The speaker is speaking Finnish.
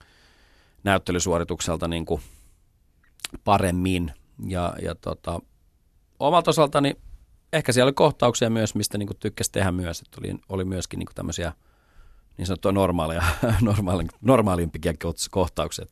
näyttelysuoritukselta niin kuin paremmin. Ja, ja tota, omalta osaltani ehkä siellä oli kohtauksia myös, mistä niin tehdä myös, että oli, oli, myöskin niin tämmöisiä niin normaali, kohtauksia,